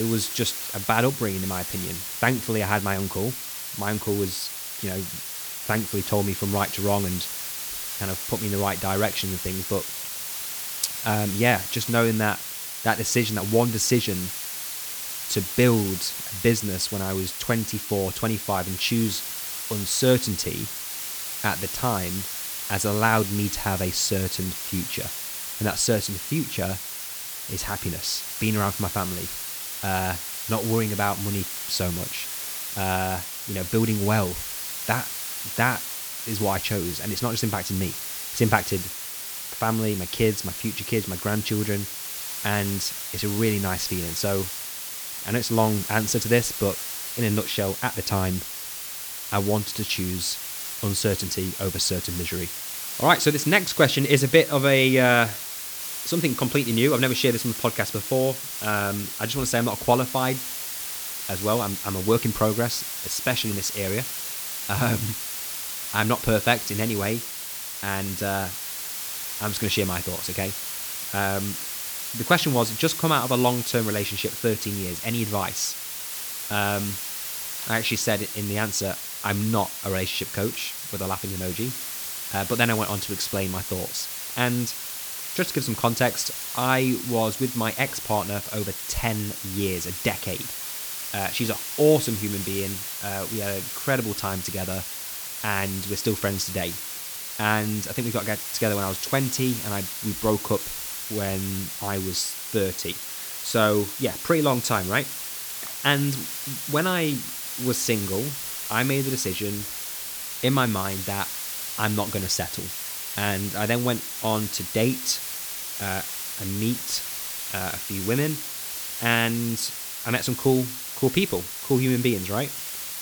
was just a bad upbringing, in my opinion. Thankfully, I had my uncle. My uncle was, you know, thankfully, told me from right to wrong and kind of put me in the right direction and things. But um, yeah, just knowing that that decision, that one decision. To build a business when I was 24, 25 and choose uncertainty at the time as allowed me to have a certain future, and that certain future is happiness, being around for my family, uh, not worrying about money so much. Uh, you know, building wealth that that is what I chose, and it's not just impacted me; it's impacted family, my kids, my future kids, my grandchildren, and it's a really nice feeling. So and it's a long answer to this but in a nutshell at the time i wanted to choose uncertainty over certain misery alright so this next question is a bit of a uh, something completely new i've never shared this on the podcast before um, i just want to say i'm not qualified as well i'm, I'm a work in progress especially in this area um, i'm not perfect in any way and uh, i'm just going to share my thoughts okay um, the question was just come out of a long-term relationship, thirteen years. Any advice? Um, I actually said in the answer, "I'm not a relationship coach," with a laughing emoji. Uh, but then I went on to explain my thoughts. And just to give some context, I was with my ex-partner for over ten years, a decade. Uh, she's an awesome human being. Uh, we had an incredible time together, and we're still friends today. And I think we got together when I was twenty, and I we broke up. When I was 30. So, yeah, pretty long time, right? And when I was single, I made the decision in my mind that I'm not going to settle. And I then went on to date uh, and meet uh, a few women. And I met some cool, cool people, cool human beings, right?